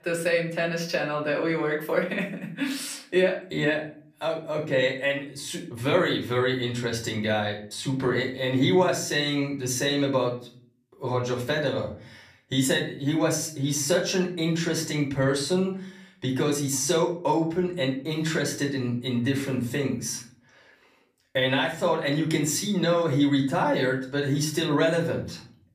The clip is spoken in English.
the same tennis channel that we work for. yeah. Yeah. Okay. And su- very very interesting guy. Super. And he was saying the same about. Roger Federer he said he was he's such an interesting person because he's so open and interested in in different things and I thought and you can see no he retired but he's still relevant